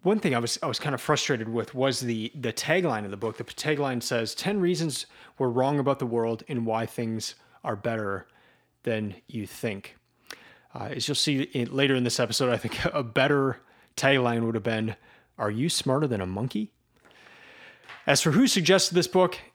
one thing I was, I was kind of frustrated with was the, the tagline of the book. The tagline says, 10 reasons we're wrong about the world and why things are better than you think. Uh, as you'll see later in this episode, I think a better tagline would have been, Are you smarter than a monkey? As for who suggested this book,